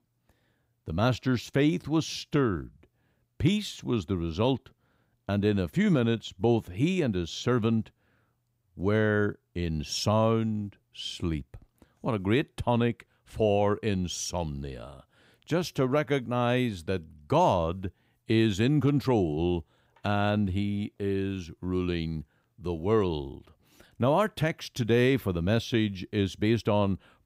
The Master's faith was stirred. Peace was the result, and in a few minutes both he and his servant were in sound sleep. What a great tonic for insomnia! Just to recognize that God is in control and he is ruling the world now our text today for the message is based on